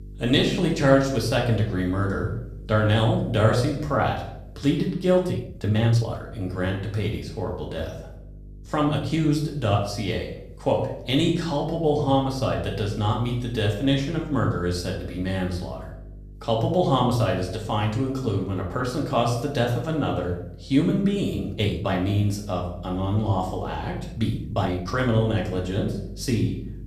Initially charged with second degree murder, Darnell Darcy Pratt pleaded guilty to manslaughter in Grant DePatey's horrible death. From accused.ca quote, Any culpable homicide that does not meet the definition of murder is said to be manslaughter. Culpable homicide is defined to include when a person causes the death of another human being, a. by means of an unlawful act, b. by criminal negligence, c.